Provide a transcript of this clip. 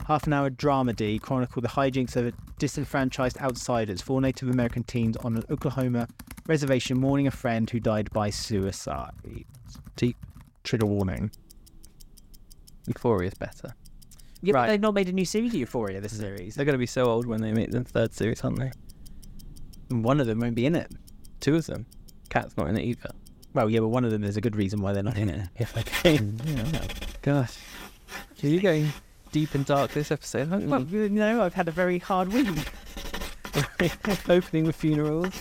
Half an hour drama D, chronicle the hijinks of a disenfranchised outsiders, four Native American teens on an Oklahoma reservation mourning a friend who died by suicide. Deep trigger warning. Euphoria is better. Yep, right. but they've not made a new series of Euphoria, this series. They're going to be so old when they make the third series, aren't they? And one of them won't be in it. Two of them. Cat's not in it either. Well, yeah, but well, one of them. There's a good reason why they're not in it. Yes, okay. Yeah, oh, gosh, So you are thinking... going deep and dark this episode? aren't well, mm. you know, I've had a very hard week. right, opening with funerals.